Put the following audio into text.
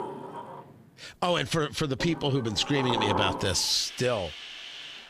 and for, for the people who've been screaming at me about this still,